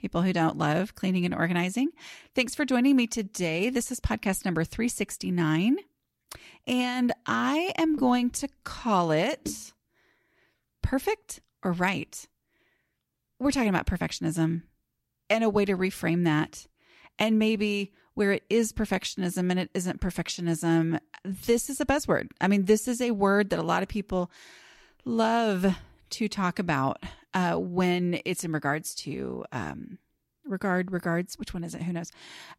who don't love cleaning and organizing. Thanks for joining me today. This is podcast number 369, and I am going to call it Perfect or Right? We're talking about perfectionism, and a way to reframe that, and maybe where it is perfectionism and it isn't perfectionism. This is a buzzword. I mean, this is a word that a lot of people love to talk about uh, when it's in regards to um, regard, regards. Which one is it? Who knows?